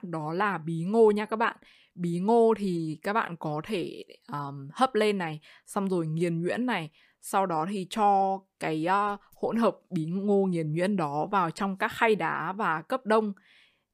đó là bí ngô nha các bạn. Bí ngô thì các bạn có thể um, hấp lên này, xong rồi nghiền nhuyễn này, sau đó thì cho cái uh, hỗn hợp bí ngô nghiền nhuyễn đó vào trong các khay đá và cấp đông